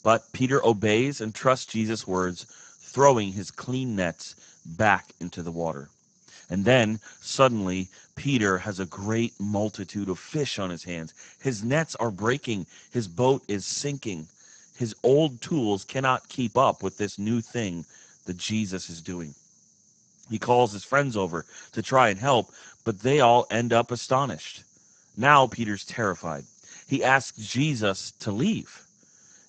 But Peter obeys and trusts Jesus' words, throwing his clean nets back into the water. And then, suddenly, Peter has a great multitude of fish on his hands. His nets are breaking, his boat is sinking, his old tools cannot keep up with this new thing. That Jesus is doing. He calls his friends over to try and help, but they all end up astonished. Now Peter's terrified. He asks Jesus to leave.